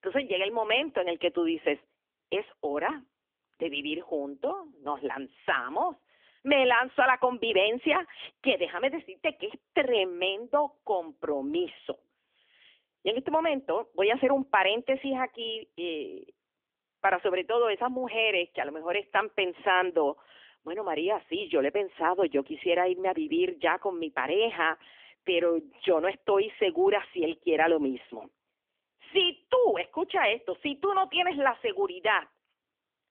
llega el momento en el que tú dices, es hora de vivir juntos, nos lanzamos, me lanzo a la convivencia, que déjame decirte que es tremendo compromiso. Y en este momento voy a hacer un paréntesis aquí. Eh, para sobre todo esas mujeres que a lo mejor están pensando, bueno, María, sí, yo le he pensado, yo quisiera irme a vivir ya con mi pareja, pero yo no estoy segura si él quiera lo mismo. Si tú, escucha esto, si tú no tienes la seguridad